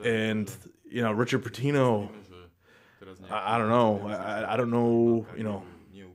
And you know, Richard Pertino I, I don't know. I, I don't know. You know.